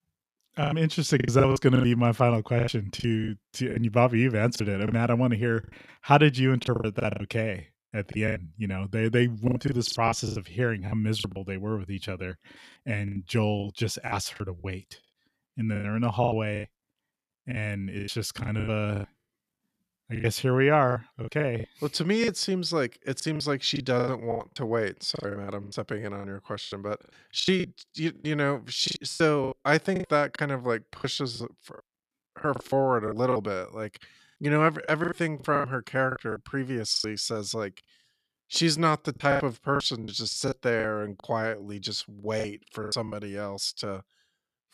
I'm interested because that was going to be my final question to to and Bobby. You've answered it, and Matt. I want to hear how did you interpret that okay at the end? You know they they went through this process of hearing how miserable they were with each other, and Joel just asked her to wait, and then they're in a the hallway, and it's just kind of a I guess here we are. Okay. Well, to me, it seems like it seems like she doesn't want to wait. Sorry, Matt. I'm stepping in on your question, but she, you, you know, she. So I think that kind of like pushes her forward a little bit. Like, you know, every, everything from her character previously says like she's not the type of person to just sit there and quietly just wait for somebody else to